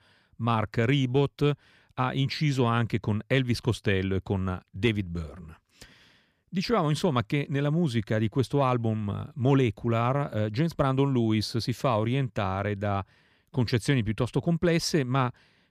Mark Ribot, ha inciso anche con Elvis Costello e con David Byrne. Dicevamo insomma che nella musica di questo album Molecular, eh, James Brandon Lewis si fa orientare da concezioni piuttosto complesse, ma